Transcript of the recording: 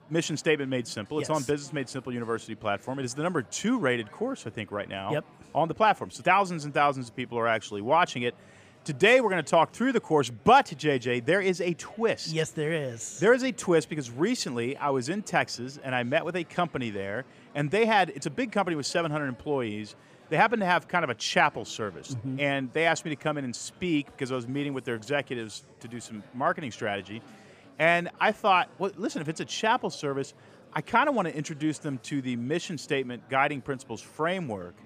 mission statement made simple it's yes. on business made simple university platform it is the number two rated course i think right now yep. on the platform so thousands and thousands of people are actually watching it today we're going to talk through the course but jj there is a twist yes there is there is a twist because recently i was in texas and i met with a company there and they had it's a big company with 700 employees they happen to have kind of a chapel service mm-hmm. and they asked me to come in and speak because i was meeting with their executives to do some marketing strategy and I thought, well, listen, if it's a chapel service, I kind of want to introduce them to the mission statement guiding principles framework,